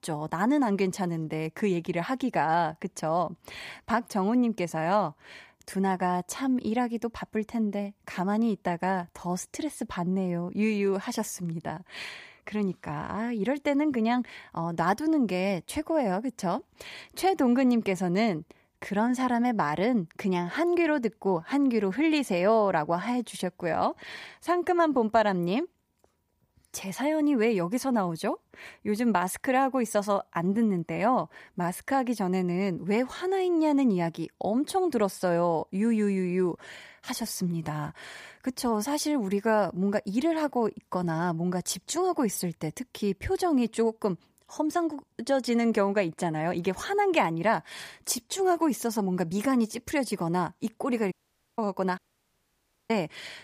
나는 안 괜찮은데, 그 얘기를 하기가. 그쵸? 박정훈님께서요. 두나가참 일하기도 바쁠 텐데, 가만히 있다가 더 스트레스 받네요. 유유하셨습니다. 그러니까, 아, 이럴 때는 그냥, 어, 놔두는 게 최고예요. 그쵸? 최동근님께서는, 그런 사람의 말은 그냥 한 귀로 듣고 한 귀로 흘리세요. 라고 해주셨고요. 상큼한 봄바람님. 제 사연이 왜 여기서 나오죠? 요즘 마스크를 하고 있어서 안 듣는데요. 마스크 하기 전에는 왜 화나 있냐는 이야기 엄청 들었어요. 유유유유 하셨습니다. 그쵸. 사실 우리가 뭔가 일을 하고 있거나 뭔가 집중하고 있을 때 특히 표정이 조금 험상궂어지는 경우가 있잖아요 이게 화난 게 아니라 집중하고 있어서 뭔가 미간이 찌푸려지거나 입꼬리가 이렇게 내려가거나 건데